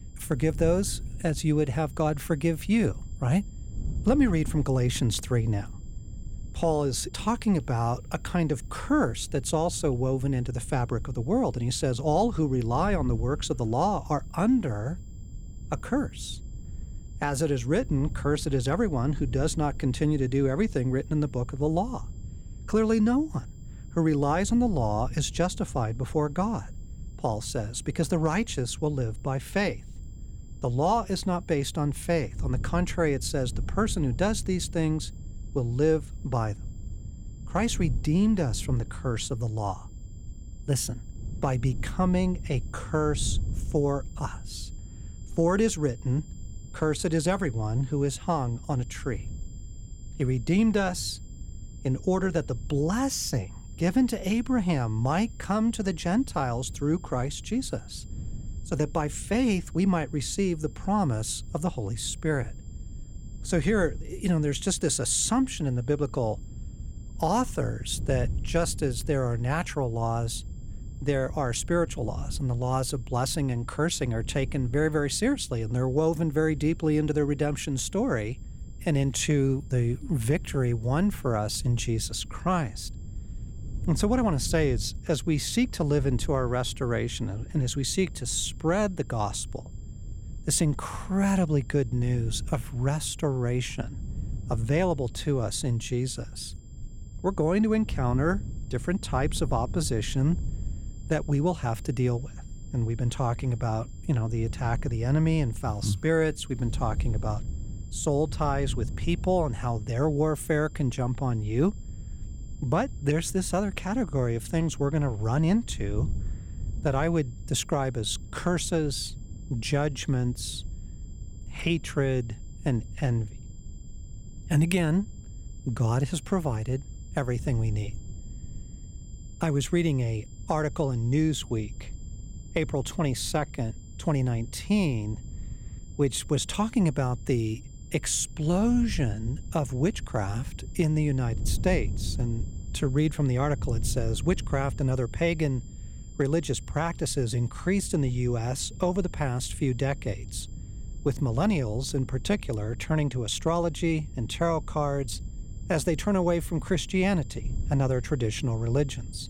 Forgive those as you would have God forgive you, right? Let me read from Galatians 3 now. Paul is talking about a kind of curse that's also woven into the fabric of the world. And he says, All who rely on the works of the law are under a curse. As it is written, cursed is everyone who does not continue to do everything written in the book of the law. Clearly, no one who relies on the law is justified before God, Paul says, because the righteous will live by faith. The law is not based on faith. On the contrary, it says the person who does these things will live by them. Christ redeemed us from the curse of the law. Listen, by becoming a curse for us. For it is written, Cursed is everyone who is hung on a tree. He redeemed us in order that the blessing given to Abraham might come to the Gentiles through Christ Jesus, so that by faith we might receive the promise of the Holy Spirit. So here, you know, there's just this assumption in the biblical authors that just as there are natural laws, There are spiritual laws, and the laws of blessing and cursing are taken very, very seriously, and they're woven very deeply into the redemption story and into the victory won for us in Jesus Christ. And so, what I want to say is as we seek to live into our restoration and as we seek to spread the gospel, this incredibly good news of restoration available to us in Jesus, we're going to encounter different types of opposition that we will have to deal with. And we've been talking about, you know, the attack of the enemy and foul mm-hmm. spirits, we've been talking about soul ties with people and how their warfare can jump on you. But there's this other category of things we're going to run into that I would describe as curses, judgments, hatred and envy. And again, God has provided everything we need. I was reading a Article in Newsweek, April 22, 2019, which was talking about the explosion of witchcraft in the United States. And to read from the article, it says witchcraft and other pagan religious practices increased in the U.S. over the past few decades, with millennials in particular turning to astrology and tarot cards as they turn away from Christianity and other traditional religions.